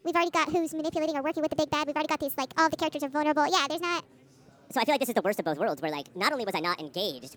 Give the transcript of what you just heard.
We've already got who's manipulating or working with the big bad. We've already got these like all of the characters are vulnerable. Yeah, there's not So I feel like this is the worst of both worlds where like not only was I not engaged